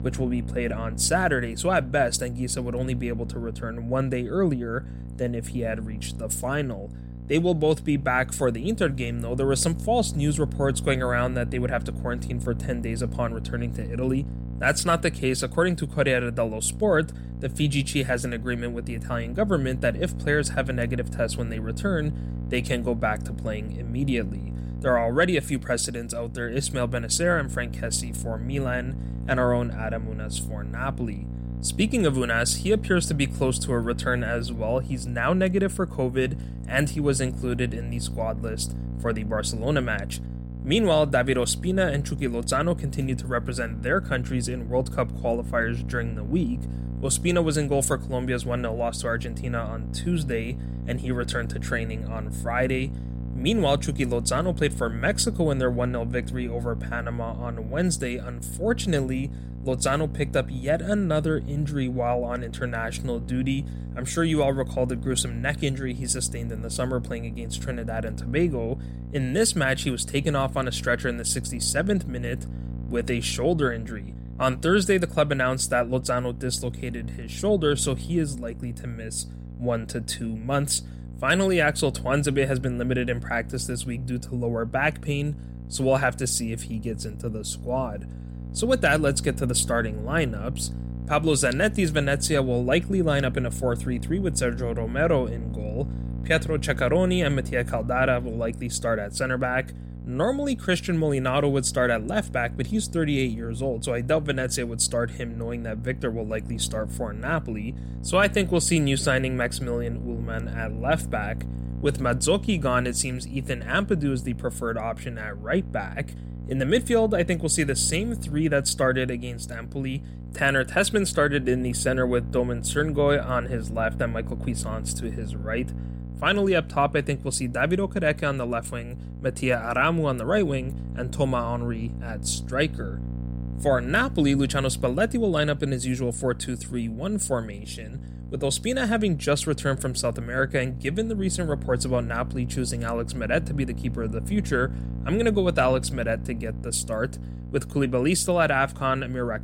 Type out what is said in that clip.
which will be played on Saturday, so at best, Angisa would only be able to return one day earlier than if he had reached the final. They will both be back for the inter game, though. There were some false news reports going around that they would have to quarantine for 10 days upon returning to Italy. That's not the case. According to Corriere dello Sport, the Fiji Chi has an agreement with the Italian government that if players have a negative test when they return, they can go back to playing immediately. There are already a few precedents out there Ismail Benacer and Frank Kessi for Milan, and our own Adam Unes for Napoli. Speaking of UNAS, he appears to be close to a return as well. He's now negative for COVID, and he was included in the squad list for the Barcelona match. Meanwhile, David Ospina and Chucky Lozano continued to represent their countries in World Cup qualifiers during the week. Ospina was in goal for Colombia's 1-0 loss to Argentina on Tuesday, and he returned to training on Friday. Meanwhile, Chucky Lozano played for Mexico in their 1-0 victory over Panama on Wednesday. Unfortunately, Lozano picked up yet another injury while on international duty. I'm sure you all recall the gruesome neck injury he sustained in the summer playing against Trinidad and Tobago. In this match, he was taken off on a stretcher in the 67th minute with a shoulder injury. On Thursday, the club announced that Lozano dislocated his shoulder, so he is likely to miss one to two months. Finally, Axel Twanzabe has been limited in practice this week due to lower back pain, so we'll have to see if he gets into the squad. So with that, let's get to the starting lineups. Pablo Zanetti's Venezia will likely line up in a 4-3-3 with Sergio Romero in goal. Pietro Chakaroni and Mattia Caldara will likely start at center back. Normally Christian Molinato would start at left back, but he's 38 years old, so I doubt Venezia would start him. Knowing that Victor will likely start for Napoli, so I think we'll see new signing Maximilian Ullmann at left back. With Mazzocchi gone, it seems Ethan Ampadu is the preferred option at right back. In the midfield, I think we'll see the same three that started against Ampoli. Tanner Tesman started in the center with Domen Cerngoy on his left and Michael Cuisance to his right. Finally, up top, I think we'll see Davido Cadecca on the left wing, Mattia Aramu on the right wing, and Toma Henry at striker. For Napoli, Luciano Spalletti will line up in his usual 4 2 3 1 formation. With Ospina having just returned from South America, and given the recent reports about Napoli choosing Alex Medet to be the keeper of the future, I'm going to go with Alex Medet to get the start. With Koulibaly still at AFCON, Amir